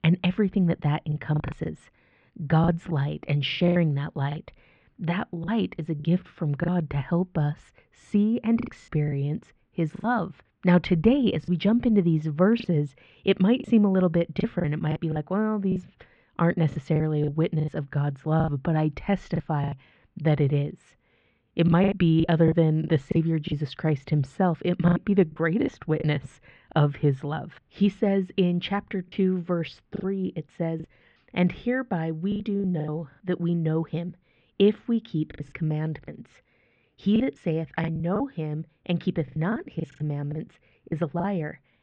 and everything that that encompasses God's light and sharing that light. That light is a gift from God to help us see and experience His love. Now, today, as we jump into these verses, it might seem a little bit different. It might be like, well, these aren't necessarily a witness of God's love, but I testify that it is. It might be other than the Savior Jesus Christ Himself. It might be the greatest witness of His love. He says in chapter 2, verse 3, it says, And hereby we do know that we know Him, if we keep His commandments. He that saith, I know Him, and keepeth not His commandments, is a liar,